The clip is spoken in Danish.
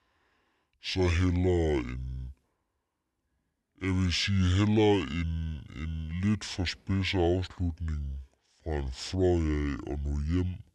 Så hellere en, jeg vil sige, en, en lidt for spids afslutning fra en fløj af og nå hjem,